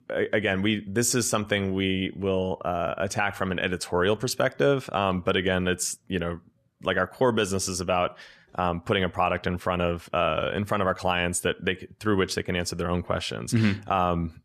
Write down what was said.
again, we, this is something we will, uh, attack from an editorial perspective. Um, but again, it's, you know, like our core business is about, um, putting a product in front of, uh, in front of our clients that they, through which they can answer their own questions. Mm-hmm.